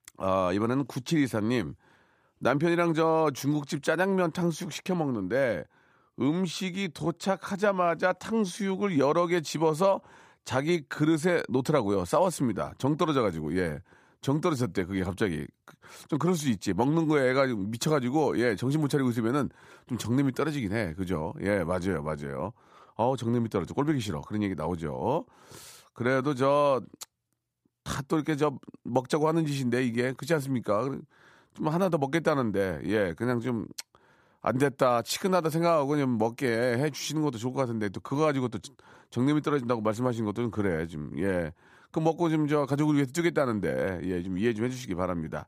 아 이번에는 구칠이사 님 남편이랑 저 중국집 짜장면 탕수육 시켜 먹는데 음식이 도착하자마자 탕수육을 여러 개 집어서 자기 그릇에 놓더라고요. 싸웠습니다. 정 떨어져 가지고. 예. 정 떨어졌대. 그게 갑자기. 좀 그럴 수 있지. 먹는 거에 애가지 미쳐 가지고. 예. 정신 못 차리고 있으면은 좀정냄이 떨어지긴 해. 그죠? 예. 맞아요. 맞아요. 어, 정냄이 떨어져. 꼴보기 싫어. 그런 얘기 나오죠. 그래도 저다또 이렇게 저 먹자고 하는 짓인데 이게. 그렇지 않습니까? 좀 하나 더 먹겠다는데. 예. 그냥 좀안 됐다. 치근하다 생각하고 그냥 먹게 해주시는 것도 좋을 것 같은데, 또 그거 가지고 또 정념이 떨어진다고 말씀하신 것도 좀 그래, 지금. 예. 그 먹고 지저 가족을 위해서 뛰겠다는데, 예, 좀 이해 좀 해주시기 바랍니다.